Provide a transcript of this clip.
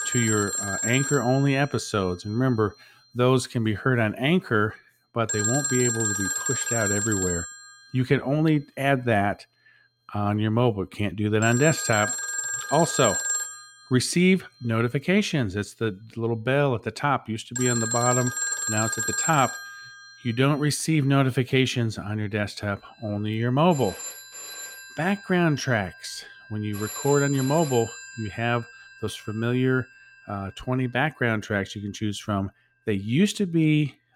to your uh, Anchor only episodes, and remember, those can be heard on Anchor, but they won't be able to be pushed out everywhere. You can only add that on your mobile. You can't do that on desktop. Also, receive notifications. It's the little bell at the top, it used to be on the bottom, but now it's at the top. You don't receive notifications on your desktop, only your mobile. Background tracks. When you record on your mobile, you have those familiar uh, 20 background tracks you can choose from. They used to be